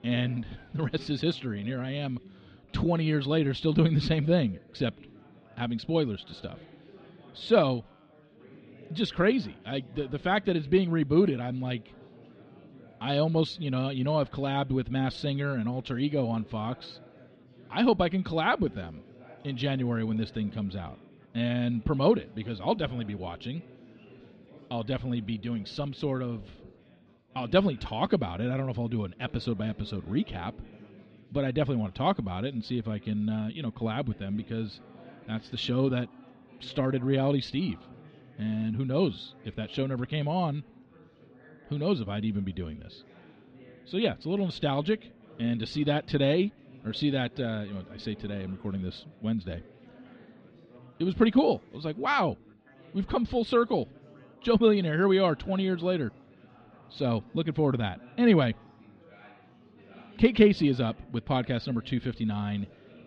and the rest is history. And here I am 20 years later, still doing the same thing, except having spoilers to stuff. So just crazy. I, the, the fact that it's being rebooted, I'm like, I almost, you know, you know, I've collabed with mass singer and alter ego on Fox. I hope I can collab with them in January when this thing comes out and promote it because I'll definitely be watching. I'll definitely be doing some sort of. I'll definitely talk about it. I don't know if I'll do an episode by episode recap, but I definitely want to talk about it and see if I can, uh, you know, collab with them because that's the show that started Reality Steve. And who knows if that show never came on, who knows if I'd even be doing this. So, yeah, it's a little nostalgic. And to see that today, or see that, uh, you know, I say today, I'm recording this Wednesday. It was pretty cool. I was like, wow, we've come full circle. Joe Millionaire, here we are 20 years later. So, looking forward to that. Anyway, Kate Casey is up with podcast number 259